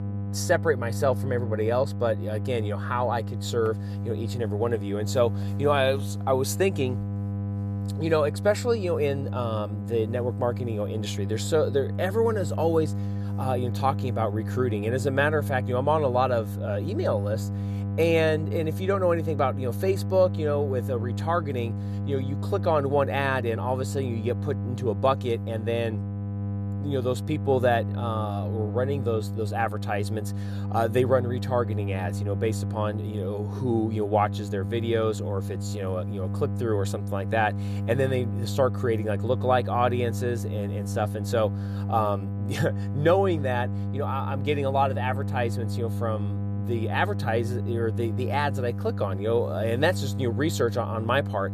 separate myself from everybody else, but again, you know, how I could serve, you know, each and every one of you. And so, you know, I was I was thinking you know especially you know, in um, the network marketing industry there's so there everyone is always uh, you know talking about recruiting and as a matter of fact you know, I'm on a lot of uh, email lists and and if you don't know anything about you know Facebook you know with a retargeting, you know you click on one ad and all of a sudden you get put into a bucket and then you know, those people that uh were running those those advertisements, they run retargeting ads, you know, based upon, you know, who, you know, watches their videos or if it's, you know, a you know click through or something like that. And then they start creating like lookalike audiences and stuff. And so um knowing that, you know, I'm getting a lot of advertisements, you know, from the advertise or the the ads that I click on, you know, and that's just you know research on my part.